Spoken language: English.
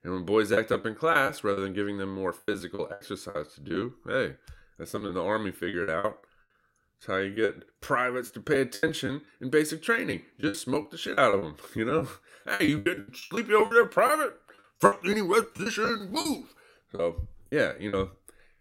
And when boys act up in class, rather than giving them more physical exercise to do, hey, that's something the army figured out. It's how you get privates to pay attention in basic training. You just smoke the shit out of them, you know? Hey, you getting sleepy over there, private? Front any rest position, move. So, yeah, you know.